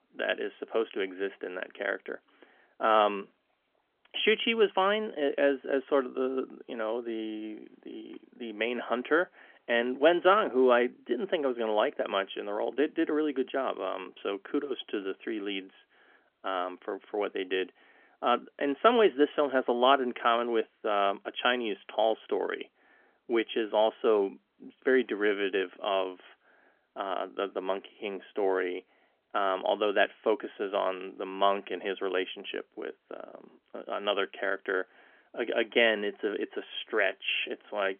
that is supposed to exist in that character. Um, Shu Qi was fine as as sort of the you know the the the main hunter and wen zhang who i didn't think i was going to like that much in the role did, did a really good job um, so kudos to the three leads um, for, for what they did uh, in some ways this film has a lot in common with um, a chinese tall story which is also very derivative of uh, the, the monkey king story um, although that focuses on the monk and his relationship with um, another character Again, it's a it's a stretch. It's